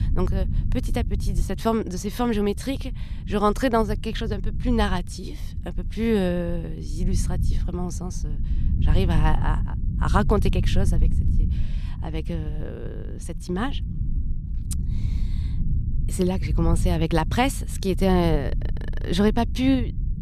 donc euh, petit à petit de cette forme de ces formes géométriques je rentrais dans quelque chose un peu plus narratif un peu plus euh, illustratif vraiment au sens euh, j'arrive à, à, à raconter quelque chose avec cette avec euh, cette image et c'est là que j'ai commencé avec la presse ce qui était euh, j'aurais pas pu